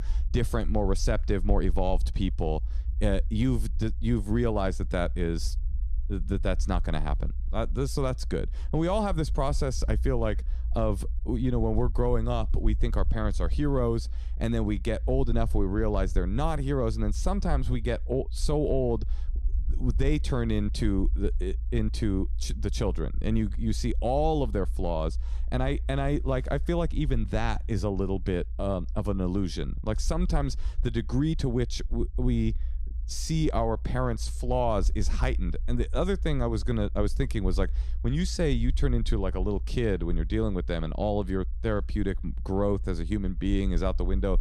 different, more receptive, more evolved people, uh, you've you've realized that that is that that's not going to happen. Uh, this, so that's good. And we all have this process. I feel like of you know when we're growing up, we think our parents are heroes, and then we get old enough, we realize they're not heroes. And then sometimes we get old, so old. They turn into the, into the children, and you you see all of their flaws. And I and I like I feel like even that is a little bit um, of an illusion. Like sometimes the degree to which w- we. See our parents' flaws is heightened, and the other thing I was gonna, I was thinking was like, when you say you turn into like a little kid when you're dealing with them, and all of your therapeutic growth as a human being is out the window,